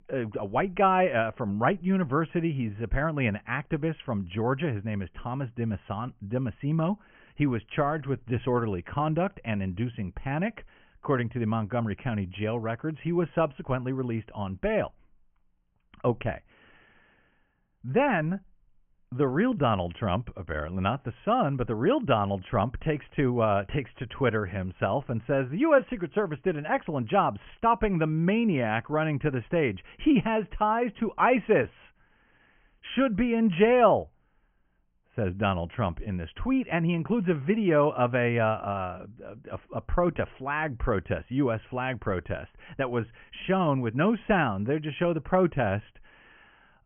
a white guy uh, from Wright University. He's apparently an activist from Georgia. His name is Thomas Dimissimo. DeMesson- he was charged with disorderly conduct and inducing panic. According to the Montgomery County jail records, he was subsequently released on bail. Okay. Then. The real Donald Trump, apparently not the son, but the real Donald Trump, takes to uh, takes to Twitter himself and says the U.S. Secret Service did an excellent job stopping the maniac running to the stage. He has ties to ISIS, should be in jail," says Donald Trump in this tweet, and he includes a video of a uh, a, a, a pro to flag protest, U.S. flag protest that was shown with no sound. There to show the protest.